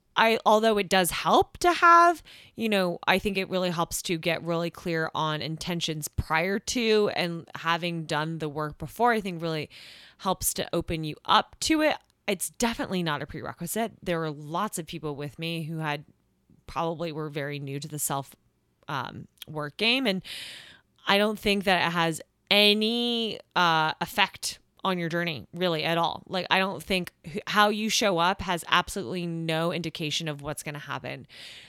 I although it does help to have, you know, I think it really helps to get really clear on intentions prior to and having done the work before. I think really helps to open you up to it. It's definitely not a prerequisite. There were lots of people with me who had probably were very new to the self um, work game, and I don't think that it has any uh, effect. On your journey, really, at all. Like, I don't think how you show up has absolutely no indication of what's going to happen